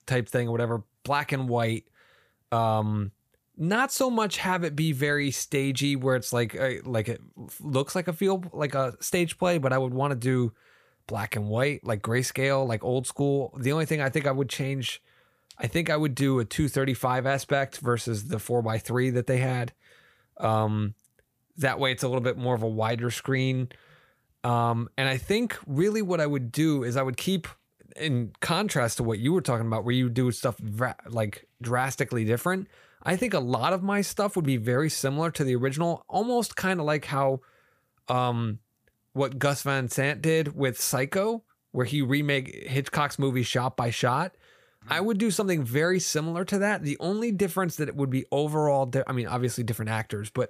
type thing or whatever black and white um not so much have it be very stagey where it's like like it looks like a feel like a stage play but I would want to do black and white like grayscale like old school the only thing I think I would change I think I would do a 235 aspect versus the 4x3 that they had. Um that way it's a little bit more of a wider screen. Um and I think really what I would do is I would keep in contrast to what you were talking about where you do stuff like drastically different. I think a lot of my stuff would be very similar to the original, almost kind of like how um what Gus Van Sant did with Psycho where he remake Hitchcock's movie shot by shot. I would do something very similar to that. The only difference that it would be overall, di- I mean, obviously different actors, but